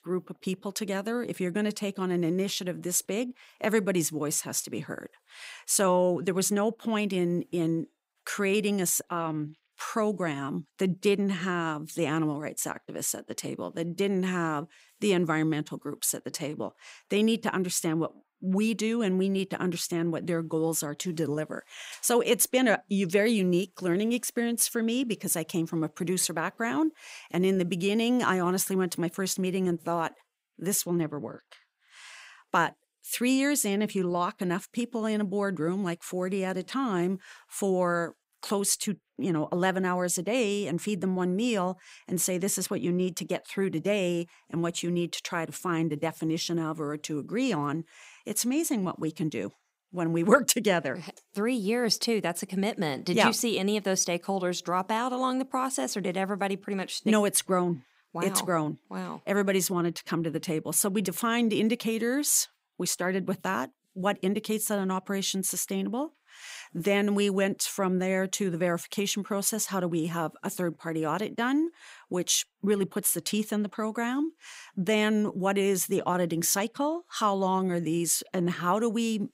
group of people together, if you're going to take on an initiative this big, everybody's voice has to be heard. So there was no point in, in, Creating a um, program that didn't have the animal rights activists at the table, that didn't have the environmental groups at the table. They need to understand what we do and we need to understand what their goals are to deliver. So it's been a very unique learning experience for me because I came from a producer background. And in the beginning, I honestly went to my first meeting and thought, this will never work. But three years in, if you lock enough people in a boardroom, like 40 at a time, for close to you know eleven hours a day and feed them one meal and say this is what you need to get through today and what you need to try to find a definition of or to agree on. It's amazing what we can do when we work together. Three years too that's a commitment. Did yeah. you see any of those stakeholders drop out along the process or did everybody pretty much stick- No it's grown. Wow. it's grown. Wow. Everybody's wanted to come to the table. So we defined indicators we started with that. What indicates that an operation is sustainable? Then we went from there to the verification process. How do we have a third party audit done, which really puts the teeth in the program? Then, what is the auditing cycle? How long are these, and how do we